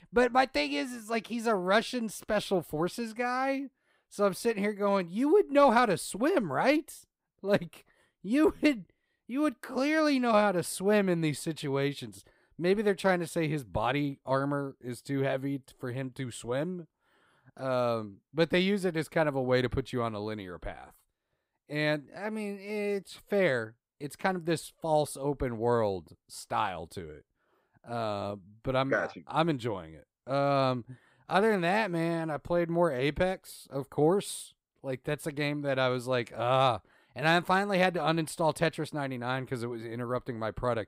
but my thing is is like he's a Russian special forces guy. So I'm sitting here going, "You would know how to swim, right? Like you would you would clearly know how to swim in these situations. Maybe they're trying to say his body armor is too heavy for him to swim." Um, but they use it as kind of a way to put you on a linear path, and I mean it's fair. It's kind of this false open world style to it. Uh, but I'm gotcha. I'm enjoying it. Um, other than that, man, I played more Apex, of course. Like that's a game that I was like, ah. And I finally had to uninstall Tetris ninety nine because it was interrupting my